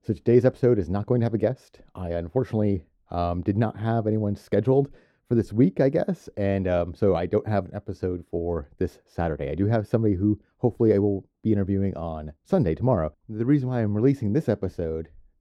So today's episode is not going to have a guest. I unfortunately um, did not have anyone scheduled for this week, I guess. And um, so I don't have an episode for this Saturday. I do have somebody who hopefully I will Interviewing on Sunday tomorrow. The reason why I'm releasing this episode